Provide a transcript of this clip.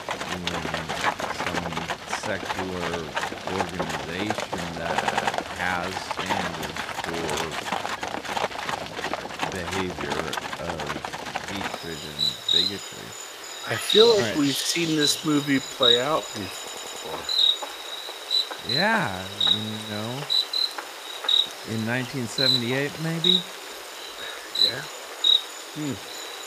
in some secular organization that has standards for, Behavior of hatred and bigotry. I feel like right. we've seen this movie play out before. Yeah, you know, in 1978, maybe? Yeah. Hmm.